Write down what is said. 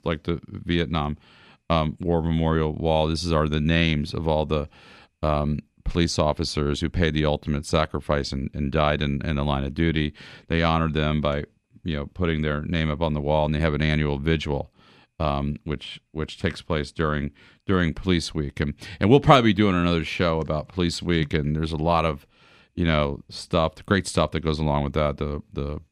like the vietnam um, war memorial wall this is are the names of all the um, Police officers who paid the ultimate sacrifice and, and died in, in the line of duty, they honor them by you know putting their name up on the wall, and they have an annual vigil, um, which which takes place during during Police Week, and and we'll probably be doing another show about Police Week, and there's a lot of you know stuff, the great stuff that goes along with that, the the